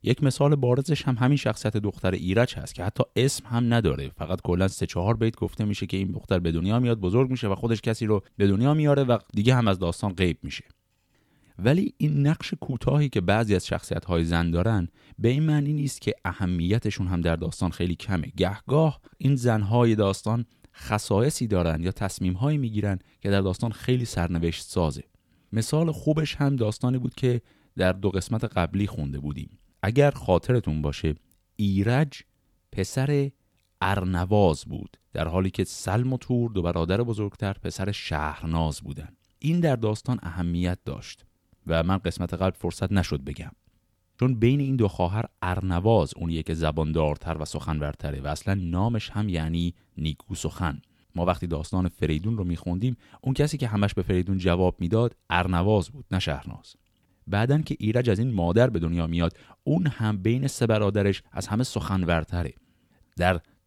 یک مثال بارزش هم همین شخصیت دختر ایرج هست که حتی اسم هم نداره فقط کلا سه چهار بیت گفته میشه که این دختر به دنیا میاد بزرگ میشه و خودش کسی رو به دنیا میاره و دیگه هم از داستان غیب میشه ولی این نقش کوتاهی که بعضی از شخصیت زن دارن به این معنی نیست که اهمیتشون هم در داستان خیلی کمه گهگاه این زن داستان خصایصی دارن یا تصمیم هایی میگیرن که در داستان خیلی سرنوشت سازه مثال خوبش هم داستانی بود که در دو قسمت قبلی خونده بودیم اگر خاطرتون باشه ایرج پسر ارنواز بود در حالی که سلم و تور دو برادر بزرگتر پسر شهرناز بودند این در داستان اهمیت داشت و من قسمت قلب فرصت نشد بگم چون بین این دو خواهر ارنواز اون که زباندارتر و سخنورتره و اصلا نامش هم یعنی نیکو سخن ما وقتی داستان فریدون رو میخوندیم اون کسی که همش به فریدون جواب میداد ارنواز بود نه شهرناز بعدن که ایرج از این مادر به دنیا میاد اون هم بین سه برادرش از همه سخنورتره در